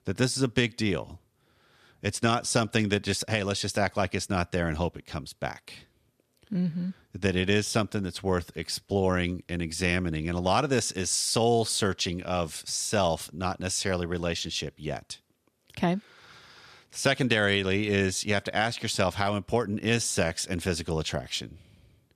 That this is a big deal. It's not something that just hey, let's just act like it's not there and hope it comes back. Mm-hmm. That it is something that's worth exploring and examining, and a lot of this is soul searching of self, not necessarily relationship yet. Okay. Secondarily, is you have to ask yourself how important is sex and physical attraction